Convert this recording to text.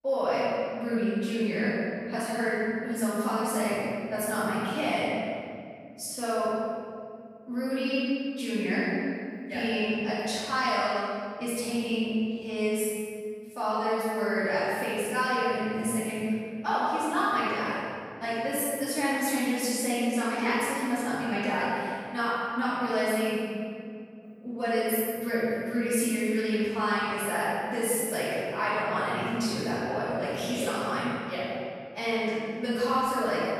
boy, Rudy Jr., has heard his own father say that's not my kid so rudy jr yeah. being a child is taking his father's word at face value and is thinking oh he's not my dad like this this random stranger is just saying he's not my dad so he must not be my dad not not realizing what it's R- rudy senior is really implying is that this like i don't want anything to do with that boy like he's yeah. not mine yeah and the cops are like,